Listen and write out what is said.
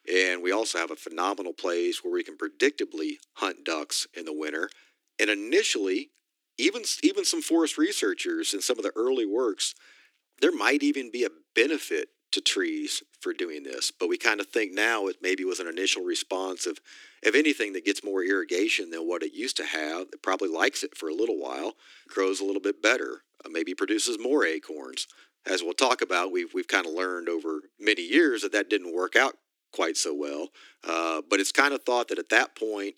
and we also have a phenomenal place where we can predictably hunt ducks in the winter. And initially, even even some forest researchers in some of the early works. There might even be a benefit to trees for doing this, but we kind of think now it maybe was an initial response of if anything that gets more irrigation than what it used to have. It probably likes it for a little while, grows a little bit better, maybe produces more acorns. As we'll talk about, we've, we've kind of learned over many years that that didn't work out quite so well. Uh, but it's kind of thought that at that point